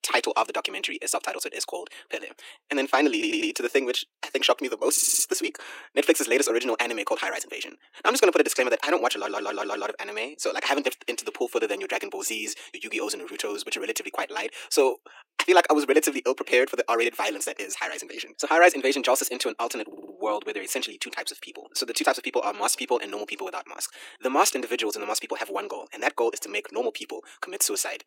title of the documentary is self-titled, so it is called Pele. And then finally, to the thing which I think shocked me the most this week, Netflix's latest original anime called High Rise Invasion. Now, I'm just going to put a disclaimer that I don't watch a lot of anime, so like I haven't dipped into the pool further than your Dragon Ball Zs, your Yu Gi Ohs and Narutos, which are relatively quite light. So I feel like I was relatively ill prepared for the R rated violence that is High Rise Invasion. So, High Rise Invasion jolts us into an alternate world where there are essentially two types of people. So, the two types of people are mask people and normal people without masks. The most individuals and the most people have one goal, and that goal is to make normal people commit suicide